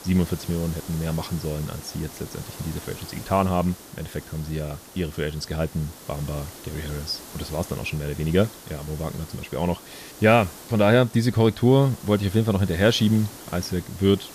47 Millionen hätten mehr machen sollen, als sie jetzt letztendlich in dieser Free Agents getan haben. Im Endeffekt haben sie ja ihre Free Agents gehalten. Bamba, Gary Harris. Und das war es dann auch schon mehr oder weniger. Ja, Mo Wagner zum Beispiel auch noch. Ja, von daher, diese Korrektur wollte ich auf jeden Fall noch hinterher schieben. Isaac wird